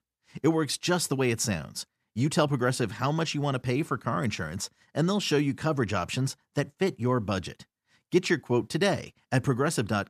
It works just the way it sounds. You tell Progressive how much you want to pay for car insurance, and they'll show you coverage options that fit your budget. Get your quote today at